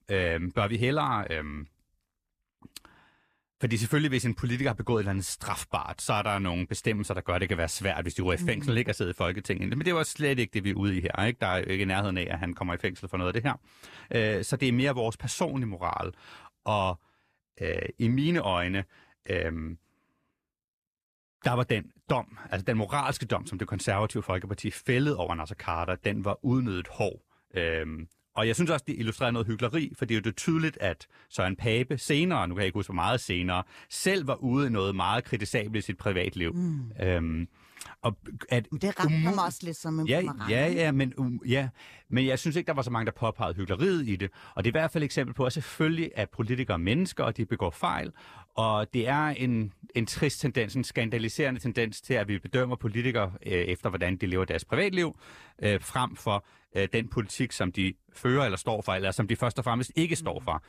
uh, bør vi hellere. Uh, fordi selvfølgelig, hvis en politiker har begået et eller andet strafbart, så er der nogle bestemmelser, der gør, at det kan være svært, hvis de går i fængsel ikke at sidde i Folketinget. Men det var slet ikke det, vi er ude i her. Ikke? Der er jo ikke i nærheden af, at han kommer i fængsel for noget af det her. Øh, så det er mere vores personlige moral. Og øh, i mine øjne, øh, der var den dom, altså den moralske dom, som det konservative Folkeparti fældede over Nasser Carter, den var udnyttet hård. Øh, og jeg synes også, det illustrerer noget hyggeleri, for det er jo det er tydeligt, at Søren Pape senere, nu kan jeg ikke huske, hvor meget senere, selv var ude i noget meget kritisabelt i sit privatliv. liv. Mm. Øhm, og at det rammer mm, også lidt som en ja, ja, ja, men, uh, ja, men jeg synes ikke, der var så mange, der påpegede hyggeleriet i det. Og det er i hvert fald et eksempel på, at selvfølgelig af politikere mennesker, og de begår fejl. Og det er en, en trist tendens, en skandaliserende tendens til, at vi bedømmer politikere øh, efter, hvordan de lever deres privatliv, øh, frem for øh, den politik, som de fører eller står for, eller som de først og fremmest ikke står for. Mm.